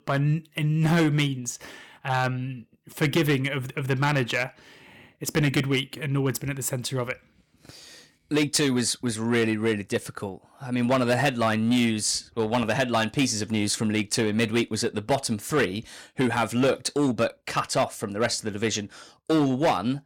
by in no means um, forgiving of of the manager, it's been a good week, and Norwood's been at the centre of it. League Two was was really really difficult. I mean, one of the headline news, or one of the headline pieces of news from League Two in midweek was at the bottom three, who have looked all but cut off from the rest of the division all won